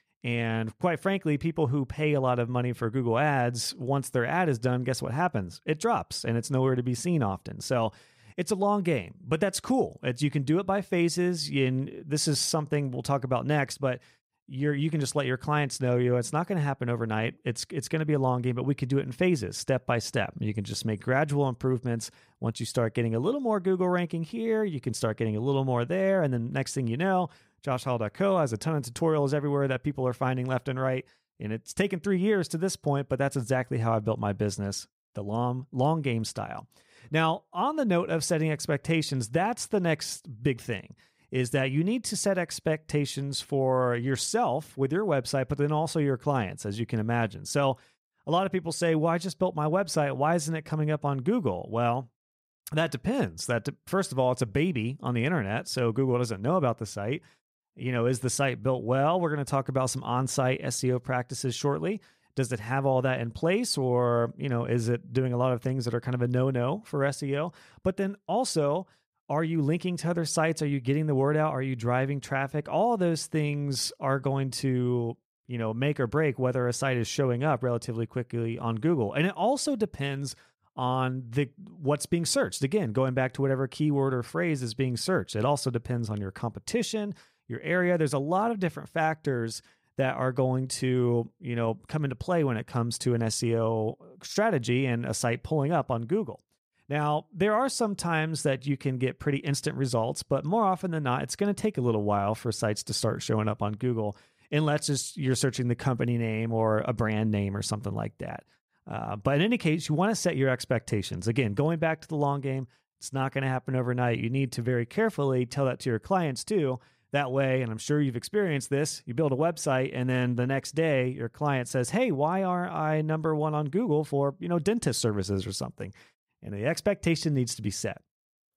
and quite frankly people who pay a lot of money for google ads once their ad is done guess what happens it drops and it's nowhere to be seen often so it's a long game, but that's cool. It's, you can do it by phases. You, and this is something we'll talk about next. But you're, you can just let your clients know you. Know, it's not going to happen overnight. It's, it's going to be a long game, but we could do it in phases, step by step. You can just make gradual improvements. Once you start getting a little more Google ranking here, you can start getting a little more there, and then next thing you know, Joshhall.co has a ton of tutorials everywhere that people are finding left and right. And it's taken three years to this point, but that's exactly how I built my business. The long, long game style. Now, on the note of setting expectations, that's the next big thing: is that you need to set expectations for yourself with your website, but then also your clients, as you can imagine. So, a lot of people say, "Well, I just built my website. Why isn't it coming up on Google?" Well, that depends. That de- first of all, it's a baby on the internet, so Google doesn't know about the site. You know, is the site built well? We're going to talk about some on-site SEO practices shortly. Does it have all that in place or, you know, is it doing a lot of things that are kind of a no-no for SEO? But then also, are you linking to other sites? Are you getting the word out? Are you driving traffic? All of those things are going to, you know, make or break whether a site is showing up relatively quickly on Google. And it also depends on the what's being searched. Again, going back to whatever keyword or phrase is being searched. It also depends on your competition, your area. There's a lot of different factors that are going to you know come into play when it comes to an seo strategy and a site pulling up on google now there are some times that you can get pretty instant results but more often than not it's going to take a little while for sites to start showing up on google unless you're searching the company name or a brand name or something like that uh, but in any case you want to set your expectations again going back to the long game it's not going to happen overnight you need to very carefully tell that to your clients too that way and i'm sure you've experienced this you build a website and then the next day your client says hey why aren't i number one on google for you know dentist services or something and the expectation needs to be set